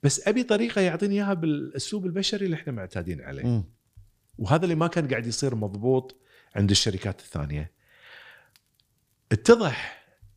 بس ابي طريقه يعطيني اياها بالاسلوب البشري اللي احنا معتادين عليه. م. وهذا اللي ما كان قاعد يصير مضبوط عند الشركات الثانيه. اتضح